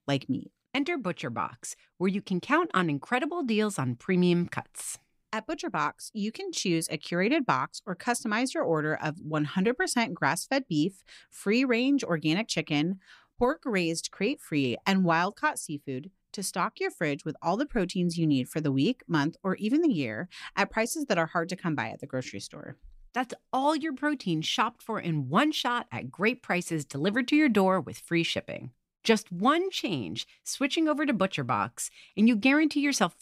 like meat. Enter ButcherBox, where you can count on incredible deals on premium cuts. At ButcherBox, you can choose a curated box or customize your order of 100% grass fed beef, free range organic chicken, pork raised crate free, and wild caught seafood to stock your fridge with all the proteins you need for the week, month or even the year at prices that are hard to come by at the grocery store. That's all your protein shopped for in one shot at great prices delivered to your door with free shipping. Just one change, switching over to ButcherBox, and you guarantee yourself